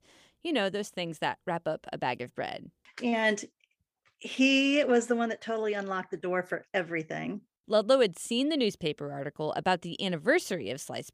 You know, those things that wrap up a bag of bread. And he was the one that totally unlocked the door for everything. Ludlow had seen the newspaper article about the anniversary of sliced